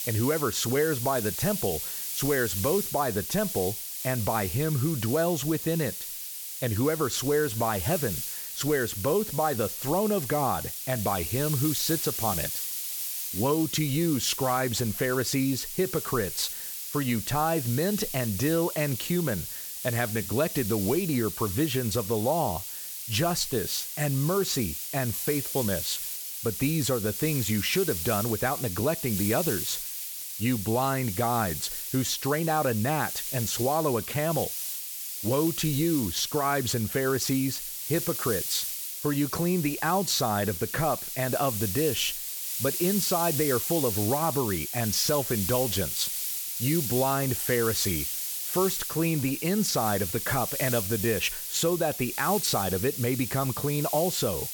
And whoever swears by the temple, swears both by the temple and by him who dwells within it. And whoever swears by heaven, swears both by the throne of God and by him who sits upon it. Woe to you, scribes and Pharisees, hypocrites! For you tithe mint and dill and cumin, and have neglected the weightier provisions of the law. Justice and mercy and faithfulness, but these are the things you should have done without neglecting the others. You blind guides, who strain out a gnat and swallow a camel. Woe to you, scribes and Pharisees, hypocrites, for you clean the outside of the cup and of the dish, but inside they are full of robbery and self indulgence. You blind Pharisee, First, clean the inside of the cup and of the dish, so that the outside of it may become clean also.